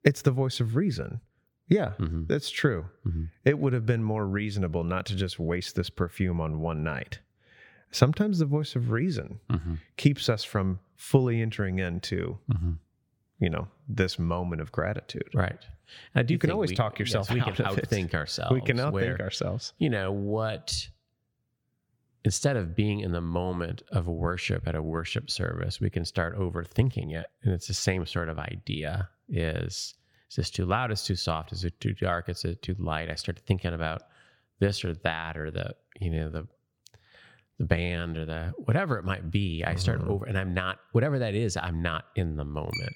it's the voice of reason. Yeah, mm-hmm. that's true. Mm-hmm. It would have been more reasonable not to just waste this perfume on one night. Sometimes the voice of reason mm-hmm. keeps us from fully entering into, mm-hmm. you know, this moment of gratitude. Right. And do, you, you can always we, talk yourself. We, yes, out we can outthink ourselves. We can outthink ourselves. Where, you know, what instead of being in the moment of worship at a worship service, we can start overthinking it. And it's the same sort of idea is is too loud It's too soft is it too dark is it too light i start thinking about this or that or the you know the, the band or the whatever it might be i start mm-hmm. over and i'm not whatever that is i'm not in the